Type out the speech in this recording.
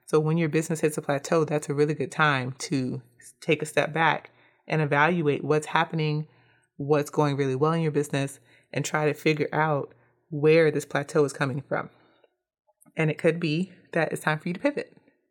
So, when your business hits a plateau, that's a really good time to take a step back and evaluate what's happening, what's going really well in your business, and try to figure out where this plateau is coming from. And it could be that it's time for you to pivot.